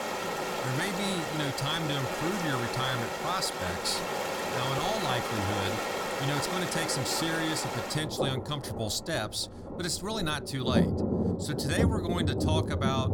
There may be, you know, time to improve your retirement prospects. Now in all likelihood, you know it's going to take some serious and potentially uncomfortable steps, but it's really not too late. So today we're going to talk about